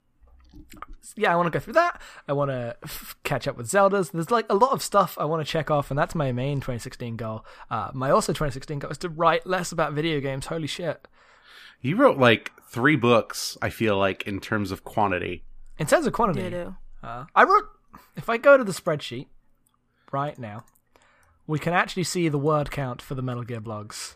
yeah, I want to go through that. I want to f- catch up with Zelda's. There's like a lot of stuff I want to check off, and that's my main 2016 goal. Uh My also 2016 goal is to write less about video games. Holy shit! You wrote like three books. I feel like in terms of quantity, in terms of quantity, Do-do. Uh, I wrote. If I go to the spreadsheet right now, we can actually see the word count for the Metal Gear blogs.